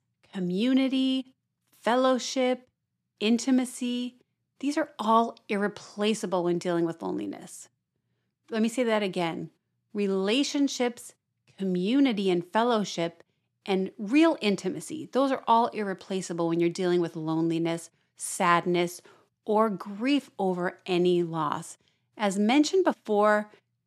community, fellowship, intimacy, these are all irreplaceable when dealing with loneliness. Let me say that again relationships, community, and fellowship, and real intimacy, those are all irreplaceable when you're dealing with loneliness, sadness or grief over any loss as mentioned before